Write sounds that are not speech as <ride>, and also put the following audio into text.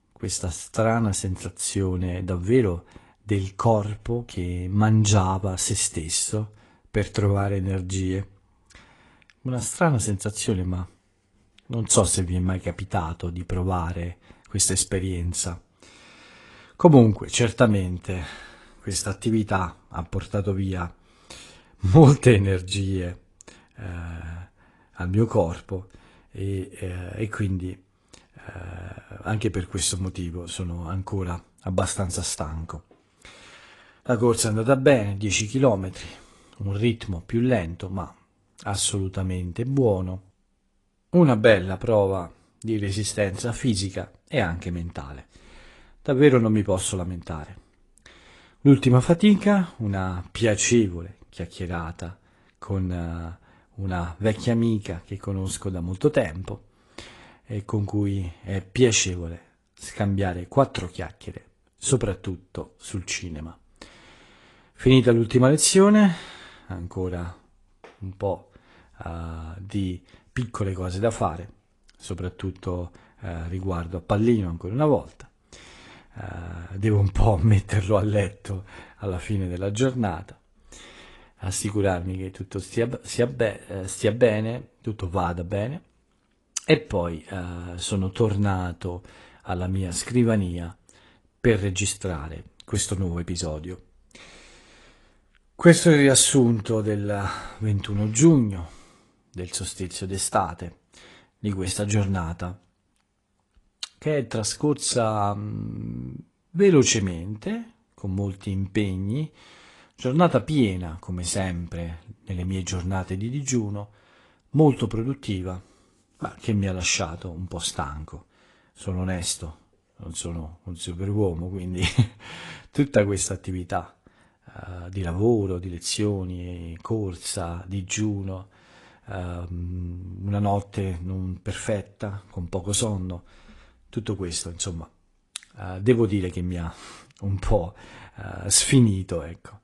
questa strana sensazione davvero del corpo che mangiava se stesso per trovare energie. Una strana sensazione, ma non so se vi è mai capitato di provare questa esperienza. Comunque, certamente, questa attività ha portato via molte energie eh, al mio corpo e, eh, e quindi eh, anche per questo motivo sono ancora abbastanza stanco la corsa è andata bene 10 km un ritmo più lento ma assolutamente buono una bella prova di resistenza fisica e anche mentale davvero non mi posso lamentare l'ultima fatica una piacevole con una vecchia amica che conosco da molto tempo e con cui è piacevole scambiare quattro chiacchiere soprattutto sul cinema finita l'ultima lezione ancora un po uh, di piccole cose da fare soprattutto uh, riguardo a pallino ancora una volta uh, devo un po' metterlo a letto alla fine della giornata assicurarmi che tutto stia, sia be, stia bene, tutto vada bene e poi uh, sono tornato alla mia scrivania per registrare questo nuovo episodio. Questo è il riassunto del 21 giugno del sostizio d'estate di questa giornata che è trascorsa mh, velocemente con molti impegni Giornata piena, come sempre, nelle mie giornate di digiuno, molto produttiva, ma che mi ha lasciato un po' stanco. Sono onesto, non sono un super uomo, quindi <ride> tutta questa attività uh, di lavoro, di lezioni, corsa, digiuno, uh, una notte non perfetta, con poco sonno, tutto questo, insomma, uh, devo dire che mi ha un po' uh, sfinito, ecco.